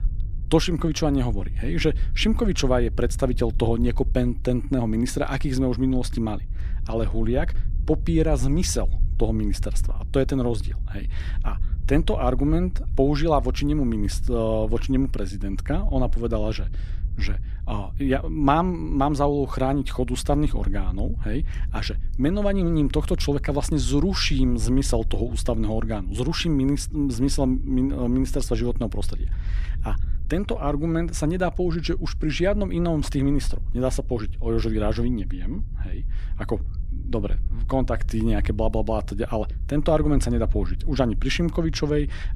to Šimkovičová nehovorí. Hej? Že Šimkovičová je predstaviteľ toho nekompetentného ministra, akých sme už v minulosti mali. Ale Huliak popiera zmysel toho ministerstva. A to je ten rozdiel. Hej. A tento argument použila voči nemu, ministr- voči nemu prezidentka. Ona povedala, že, že uh, ja mám, mám úlohu chrániť chod ústavných orgánov, hej, a že menovaním ním tohto človeka vlastne zruším zmysel toho ústavného orgánu, zruším ministr- zmysel min- ministerstva životného prostredia. A tento argument sa nedá použiť, že už pri žiadnom inom z tých ministrov. Nedá sa použiť, o Jožovi Rážovi neviem, hej, ako dobre, kontakty, nejaké bla bla bla, a teda, ale tento argument sa nedá použiť. Už ani pri Šimkovičovej